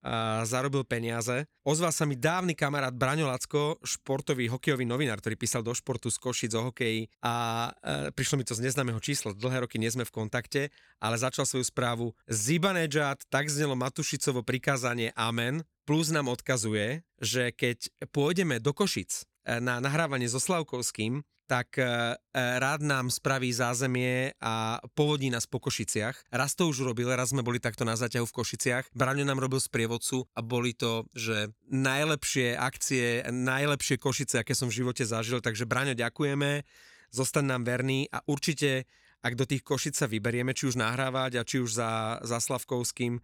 zarobil peniaze. Ozval sa mi dávny kamarát Braňo Lacko, športový hokejový novinár, ktorý písal do športu z Košic o hokeji a prišlo mi to z neznámeho čísla. Dlhé roky nie sme v kontakte, ale začal svoju správu Zibane Džad, tak znelo Matušicovo prikázanie Amen. Plus nám odkazuje, že keď pôjdeme do Košic na nahrávanie so Slavkovským, tak rád nám spraví zázemie a povodí nás po Košiciach. Raz to už urobil, raz sme boli takto na zaťahu v Košiciach, Braňo nám robil z prievodcu a boli to, že najlepšie akcie, najlepšie Košice, aké som v živote zažil, takže Braňo ďakujeme zostan nám verný a určite, ak do tých košic sa vyberieme, či už nahrávať a či už za, za Slavkovským,